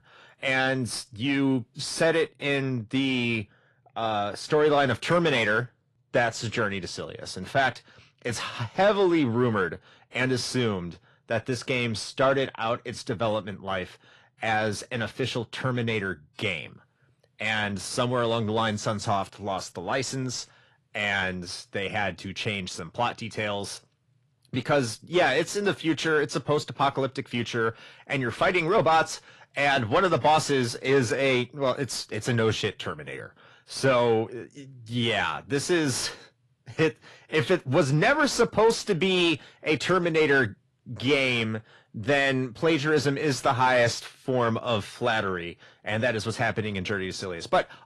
and you set it in the uh storyline of Terminator, that's Journey to Silius. In fact, it's heavily rumored and assumed that this game started out its development life as an official Terminator game. And somewhere along the line, Sunsoft lost the license and they had to change some plot details. Because yeah, it's in the future, it's a post-apocalyptic future, and you're fighting robots, and one of the bosses is a well, it's it's a no-shit Terminator. So yeah, this is it. If it was never supposed to be a Terminator game game then plagiarism is the highest form of flattery and that is what's happening in Journey to Silius But